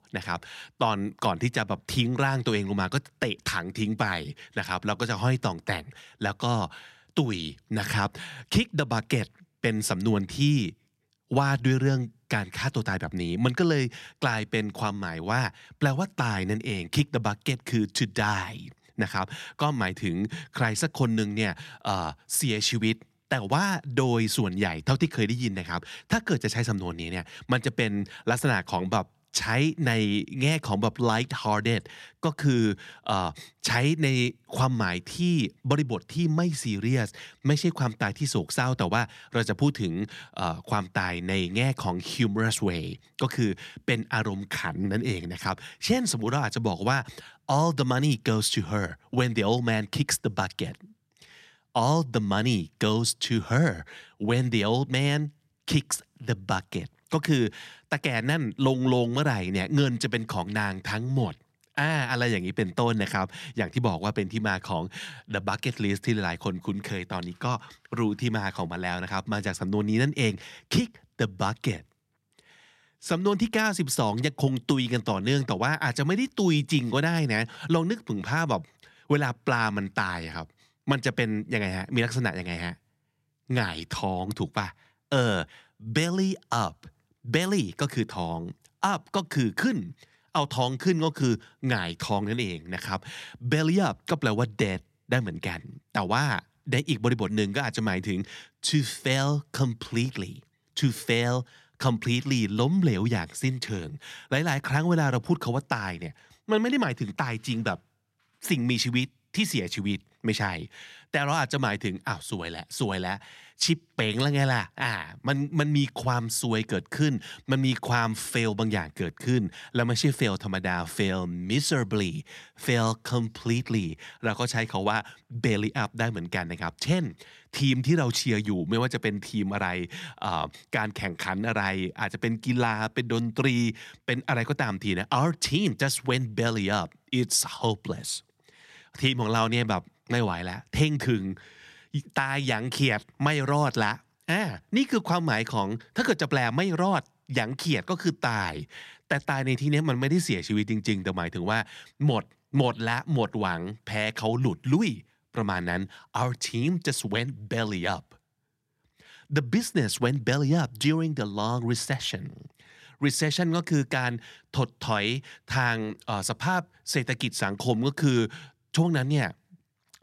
อนะครับตอนก่อนที่จะแบบทิ้งร่างตัวเองลงมาก็เตะถังทิ้งไปนะครับแล้วก็จะห้อยตองแต่งแล้วก็ตุ่ยนะครับ kick the bucket เป็นสำนวนที่ว่าด้วยเรื่องการฆ่าตัวตายแบบนี้มันก็เลยกลายเป็นความหมายว่าแปลว่าตายนั่นเองคิก t the u u c k e t คือ to die นะครับก็หมายถึงใครสักคนหนึ่งเนี่ยเ,เสียชีวิตแต่ว่าโดยส่วนใหญ่เท่าที่เคยได้ยินนะครับถ้าเกิดจะใช้สำนวนนี้เนี่ยมันจะเป็นลักษณะของแบบใช้ในแง่ของแบบ light-hearted ก็คือใช้ในความหมายที่บริบทที่ไม่ซีเรียสไม่ใช่ความตายที่โศกเศร้าแต่ว่าเราจะพูดถึงความตายในแง่ของ humorous way ก็คือเป็นอารมณ์ขันนั่นเองนะครับเช่นสมมุติเราอาจจะบอกว่า all the money goes to her when the old man kicks the bucket all the money goes to her when the old man kicks the bucket ก็คือตะแก่นั่นลงลงเมื่อไหรเนี่ยเงินจะเป็นของนางทั้งหมดอ่าอะไรอย่างนี้เป็นต้นนะครับอย่างที่บอกว่าเป็นที่มาของ The Bucket List ที่หลายคนคุ้นเคยตอนนี้ก็รู้ที่มาของมาแล้วนะครับมาจากสำนวนนี้นั่นเอง Kick the Bucket สำนวนที่92ยังจะคงตุยกันต่อเนื่องแต่ว่าอาจจะไม่ได้ตุยจริงก็ได้นะลองนึกถึงภาพแบบเวลาปลามันตายครับมันจะเป็นยังไงฮะมีลักษณะยังไงฮะไงท้องถูกปะเออ belly up belly ก็คือท้อง up ก็คือขึ้นเอาท้องขึ้นก็คือหงท้องนั่นเองนะครับ b e l l y up ก็แปลว่า dead ได้เหมือนกันแต่ว่าในอีกบริบทหนึ่งก็อาจจะหมายถึง to fail completely to fail completely ล้มเหลวอย่างสิ้นเชิงหลายๆครั้งเวลาเราพูดคาว่าตายเนี่ยมันไม่ได้หมายถึงตายจริงแบบสิ่งมีชีวิตที่เสียชีวิตไม่ใช่แต่เราอาจจะหมายถึงอ้าวสวยและสวยแล้วชิปเปงแล้วไงล่ะอ่ามันมันมีความสวยเกิดขึ้นมันมีความเฟลบางอย่างเกิดขึ้นและไม่ใช่เฟลธรรมดา Fail miserably Fail completely เราก็ใช้เขาว่า belly up ได้เหมือนกันนะครับเช่นทีมที่เราเชียร์อยู่ไม่ว่าจะเป็นทีมอะไรการแข่งขันอะไรอาจจะเป็นกีฬาเป็นดนตรีเป็นอะไรก็ตามทีนะ our team just went belly up it's hopeless ทีมของเราเนี่ยแบบไม่ไหวแล้วเท่งถึงตายอย่างเขียดไม่รอดลอะนี่คือความหมายของถ้าเกิดจะแปลไม่รอดอย่างเขียดก็คือตายแต่ตายในที่นี้มันไม่ได้เสียชีวิตจริงๆแต่หมายถึงว่าหมดหมด,หมดละหมดหวังแพ้เขาหลุดลุยประมาณนั้น Our team just went belly up The business went belly up during the long recession Recession ก็คือการถดถอยทางสภาพเศรษฐกิจสังคมก็คือช่วงนั้นเนี่ย